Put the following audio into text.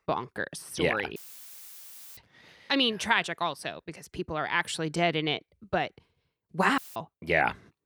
bonkers story yeah. I mean, tragic also because people are actually dead in it, but wow. Yeah.